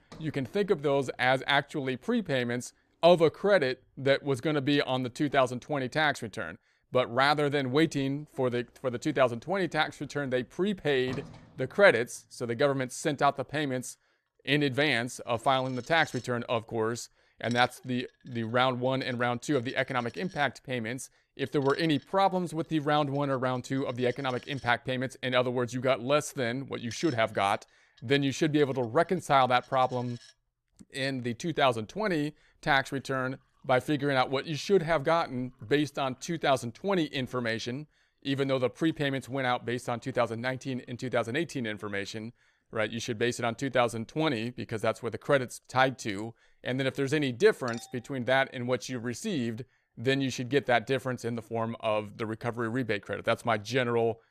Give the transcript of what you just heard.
You can think of those as actually prepayments of a credit that was going to be on the 2020 tax return. But rather than waiting for the for the 2020 tax return, they prepaid the credits. So the government sent out the payments in advance of filing the tax return, of course. And that's the, the round one and round two of the economic impact payments. If there were any problems with the round one or round two of the economic impact payments, in other words, you got less than what you should have got, then you should be able to reconcile that problem in the 2020 tax return by figuring out what you should have gotten based on 2020 information, even though the prepayments went out based on 2019 and 2018 information, right? You should base it on 2020 because that's where the credit's tied to. And then if there's any difference between that and what you received, then you should get that difference in the form of the recovery rebate credit. That's my general